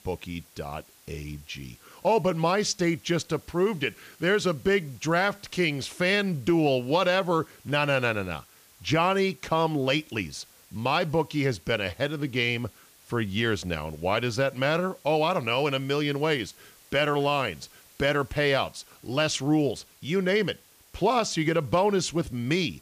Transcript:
Oh, but my state just approved it. There's a big DraftKings fan duel, whatever. No, no, no, no, no. Johnny, come, latelys. My bookie has been ahead of the game for years now. And why does that matter? Oh, I don't know. In a million ways. Better lines, better payouts, less rules, you name it. Plus, you get a bonus with me